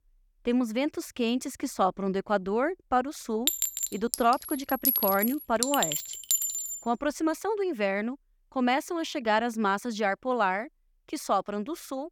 temos ventos quentes que sopram do Equador para o sul e do Trópico de Capricórnio para o oeste. Com a aproximação do inverno, começam a chegar as massas de ar polar, que sopram do sul